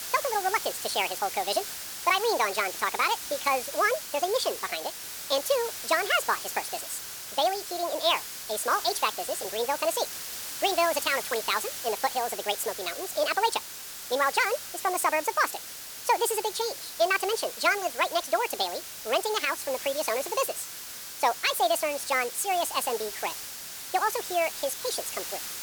felt a little reluctant to share his HoldCo vision. But I leaned on John to talk about it because, one, there's a mission behind it. And two, John has bought his first business, Bailey Heating and Air, a small HVAC business in Greenville, Tennessee. Greenville is a town of 20,000 in the foothills of the Great Smoky Mountains in Appalachia. Meanwhile, John is from the suburbs of Boston. So this is a big change. And not to mention, John lives right next door to Bailey, renting the house from the previous owners of the business. So, I say this earns John serious SMB cred. You'll also hear his patience come through.